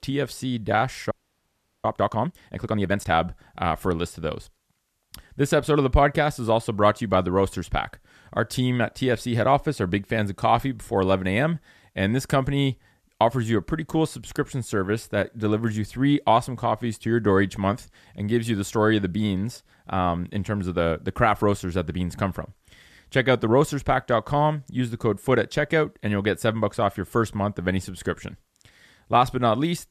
tfc shop.com and click on the events tab uh, for a list of those this episode of the podcast is also brought to you by the roasters pack our team at tfc head office are big fans of coffee before 11 a.m and this company offers you a pretty cool subscription service that delivers you three awesome coffees to your door each month and gives you the story of the beans um, in terms of the, the craft roasters that the beans come from check out the roasters use the code foot at checkout and you'll get 7 bucks off your first month of any subscription Last but not least,